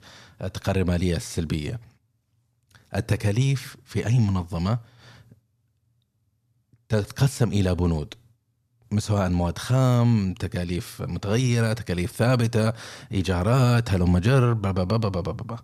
التقارير الماليه السلبيه؟ التكاليف في اي منظمه تتقسم الى بنود سواء مواد خام تكاليف متغيرة تكاليف ثابتة إيجارات هل مجر با با با با با با با.